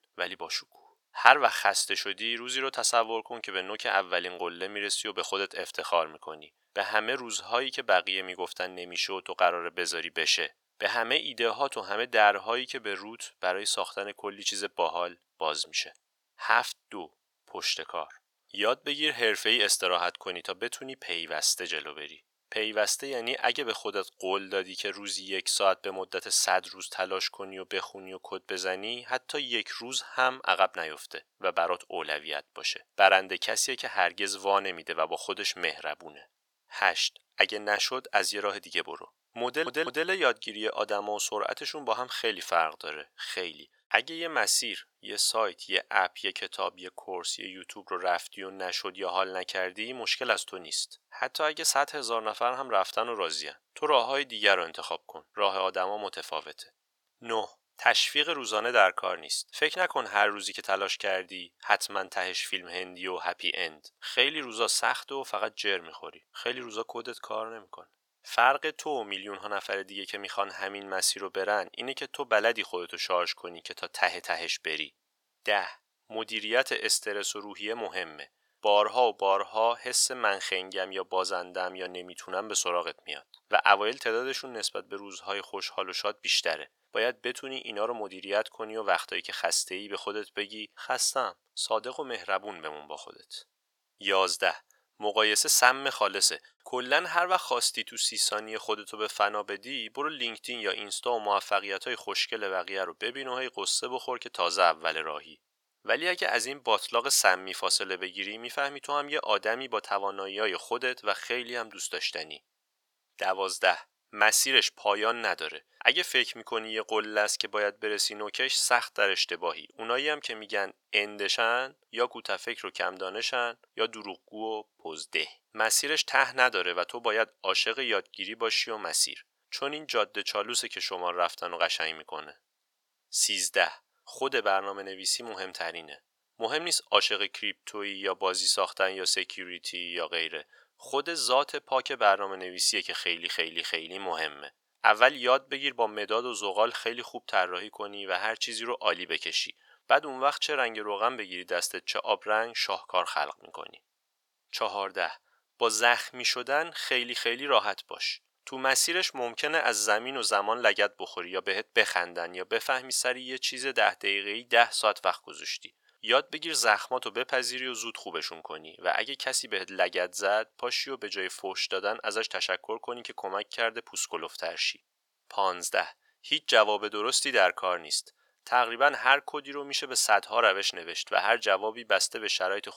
ولی با هر وقت خسته شدی روزی رو تصور کن که به نوک اولین قله میرسی و به خودت افتخار میکنی. به همه روزهایی که بقیه میگفتن نمیشه و تو قرار بذاری بشه. به همه ایده ها تو همه درهایی که به روت برای ساختن کلی چیز باحال باز میشه. هفت دو پشت کار یاد بگیر حرفه ای استراحت کنی تا بتونی پیوسته جلو بری. پیوسته یعنی اگه به خودت قول دادی که روزی یک ساعت به مدت صد روز تلاش کنی و بخونی و کد بزنی حتی یک روز هم عقب نیفته و برات اولویت باشه برنده کسیه که هرگز وا نمیده و با خودش مهربونه هشت اگه نشد از یه راه دیگه برو مدل یادگیری آدم ها و سرعتشون با هم خیلی فرق داره خیلی اگه یه مسیر یه سایت یه اپ یه کتاب یه کورس یه یوتیوب رو رفتی و نشد یا حال نکردی مشکل از تو نیست حتی اگه صد هزار نفر هم رفتن و راضیان تو راه های دیگر رو انتخاب کن راه آدما متفاوته نه تشویق روزانه در کار نیست فکر نکن هر روزی که تلاش کردی حتما تهش فیلم هندی و هپی اند خیلی روزا سخته و فقط جر میخوری خیلی روزا کودت کار نمیکن. فرق تو و میلیون ها نفر دیگه که میخوان همین مسیر رو برن اینه که تو بلدی خودت رو شارژ کنی که تا ته تهش بری ده مدیریت استرس و روحی مهمه بارها و بارها حس من خنگم یا بازندم یا نمیتونم به سراغت میاد و اوایل تعدادشون نسبت به روزهای خوشحال و شاد بیشتره باید بتونی اینا رو مدیریت کنی و وقتایی که خسته ای به خودت بگی خستم صادق و مهربون بمون با خودت 11 مقایسه سم خالصه کلا هر وقت خواستی تو سیسانی ثانی خودتو به فنا بدی برو لینکدین یا اینستا و موفقیت های خوشکل بقیه رو ببین و های قصه بخور که تازه اول راهی ولی اگه از این باطلاق سم فاصله بگیری میفهمی تو هم یه آدمی با توانایی های خودت و خیلی هم دوست داشتنی. دوازده مسیرش پایان نداره. اگه فکر میکنی یه قل است که باید برسی نوکش سخت در اشتباهی. اونایی هم که میگن اندشن یا کوتا فکر و کم دانشن یا دروغگو و پزده. مسیرش ته نداره و تو باید عاشق یادگیری باشی و مسیر. چون این جاده چالوسه که شما رفتن و قشنگ میکنه. 13 خود برنامه نویسی مهمترینه مهم نیست عاشق کریپتویی یا بازی ساختن یا سکیوریتی یا غیره خود ذات پاک برنامه نویسیه که خیلی خیلی خیلی مهمه اول یاد بگیر با مداد و زغال خیلی خوب طراحی کنی و هر چیزی رو عالی بکشی بعد اون وقت چه رنگ روغن بگیری دستت چه آب رنگ شاهکار خلق میکنی چهارده با زخمی شدن خیلی خیلی راحت باش تو مسیرش ممکنه از زمین و زمان لگت بخوری یا بهت بخندن یا بفهمی سری یه چیز ده دقیقه ده ساعت وقت گذاشتی یاد بگیر زخمات و بپذیری و زود خوبشون کنی و اگه کسی بهت لگت زد پاشی و به جای فوش دادن ازش تشکر کنی که کمک کرده ترشی. 15. هیچ جواب درستی در کار نیست تقریبا هر کدی رو میشه به صدها روش نوشت و هر جوابی بسته به شرایط